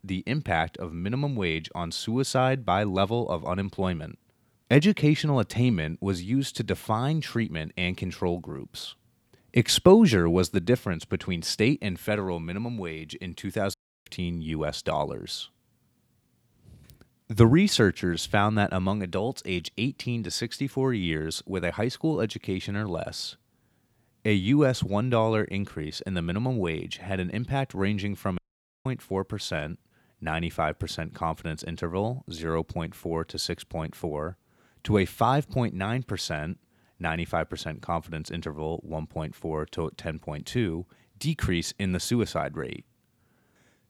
the impact of minimum wage on suicide by level of unemployment. Educational attainment was used to define treatment and control groups. Exposure was the difference between state and federal minimum wage in 2015 U.S. dollars. The researchers found that among adults aged 18 to 64 years with a high school education or less, a US $1 increase in the minimum wage had an impact ranging from 3.4% 95% confidence interval 0.4 to 6.4 to a 5.9% 95% confidence interval 1.4 to 10.2 decrease in the suicide rate.